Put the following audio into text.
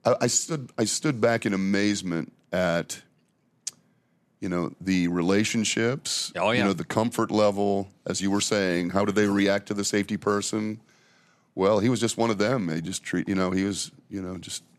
i stood I stood back in amazement at you know the relationships, oh, yeah. you know the comfort level, as you were saying, how did they react to the safety person? Well, he was just one of them. they just treat you know he was you know just